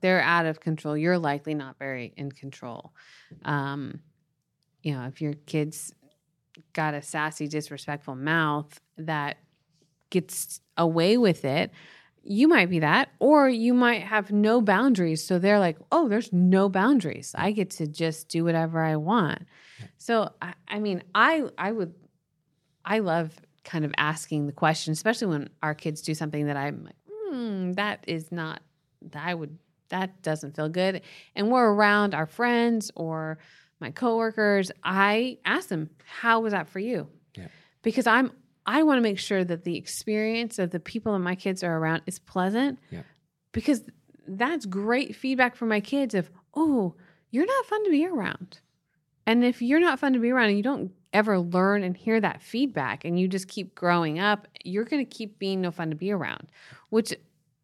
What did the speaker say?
they're out of control you're likely not very in control um, you know if your kids got a sassy disrespectful mouth that gets away with it you might be that or you might have no boundaries so they're like oh there's no boundaries i get to just do whatever i want yeah. so I, I mean i i would i love kind of asking the question especially when our kids do something that i'm that is not, that I would, that doesn't feel good. And we're around our friends or my coworkers. I ask them, how was that for you? Yeah. Because I'm, I want to make sure that the experience of the people that my kids are around is pleasant yeah. because that's great feedback for my kids of, oh, you're not fun to be around. And if you're not fun to be around and you don't ever learn and hear that feedback, and you just keep growing up, you're gonna keep being no fun to be around, which